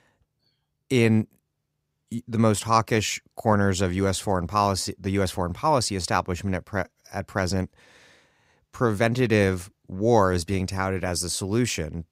in the most hawkish corners of us foreign policy the us foreign policy establishment at pre- at present preventative war is being touted as the solution